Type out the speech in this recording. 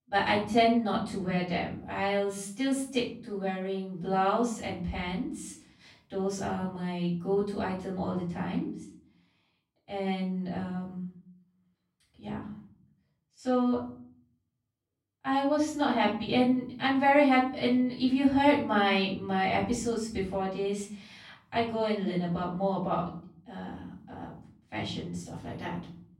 but I tend not to wear them. I'll still stick to wearing blouse and pants. Those are my go-to item all the times, and um, yeah. So I was not happy and I'm very happy and if you heard my my episodes before this, I go and learn about more about uh, uh fashion stuff like that